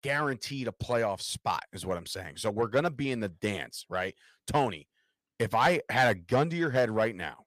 guaranteed a playoff spot is what i'm saying. So we're going to be in the dance, right? Tony, if i had a gun to your head right now,